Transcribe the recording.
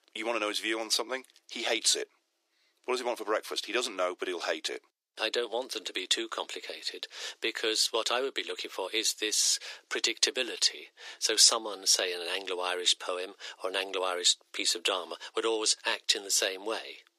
You want to know his view on something? He hates it. What does he want for breakfast? He doesn't know, but he'll hate it. I don't want them to be too complicated because what I would be looking for is this predictability. So someone, say, in an Anglo Irish poem or an Anglo Irish piece of drama would always act in the same way.